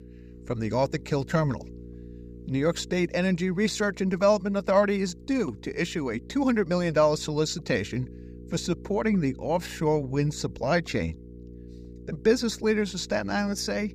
from the Arthur Kill Terminal. New York State Energy Research and Development Authority is due to issue a $200 million solicitation for supporting the offshore wind supply chain. The business leaders of Staten Island say